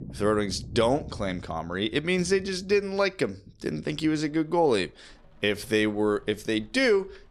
If the Red Wings don't claim Comrie, it means they just didn't like him, didn't think he was a good goalie. If they were, if they do,